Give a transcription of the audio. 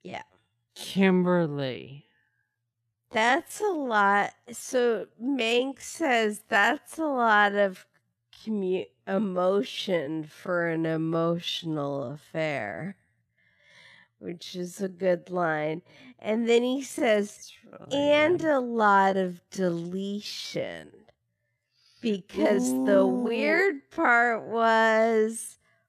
Yeah. Kimberly. That's a lot. So Mank says that's a lot of commu- emotion for an emotional affair, which is a good line. And then he says, really and nice. a lot of deletion, because Ooh. the weird part was